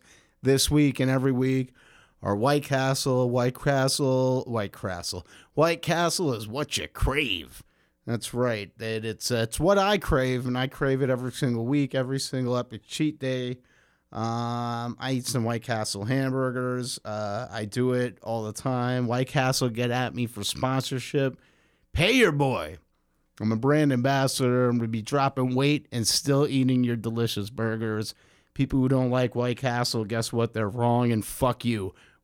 this week and every week. are White Castle, White Castle, White Castle, White Castle is what you crave. That's right. That it's uh, it's what I crave, and I crave it every single week, every single Epic cheat day. Um, I eat some White Castle hamburgers. Uh, I do it all the time. White Castle, get at me for sponsorship. Pay your boy. I'm a brand ambassador. I'm gonna be dropping weight and still eating your delicious burgers. People who don't like White Castle, guess what? They're wrong and fuck you,